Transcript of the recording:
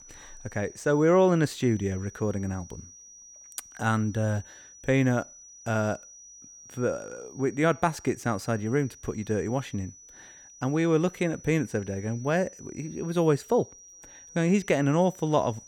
Okay. So we we're all in a studio recording an album and uh, peanut, uh, the, we, the odd baskets outside your room to put your dirty washing in. And we were looking at peanuts every day going, where, it was always full. You know, he's getting an awful lot of